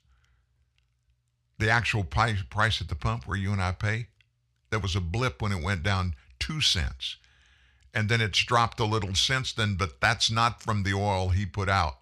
The actual pi- price at the pump where you and I pay? That was a blip when it went down two cents. And then it's dropped a little since then, but that's not from the oil he put out